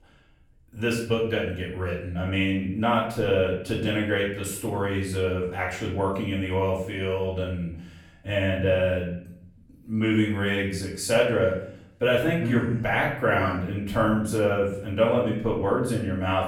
this book doesn't get written. I mean, not to, to denigrate the stories of actually working in the oil field and, and uh, moving rigs, et cetera. But I think mm-hmm. your background, yeah. in terms of, and don't let me put words in your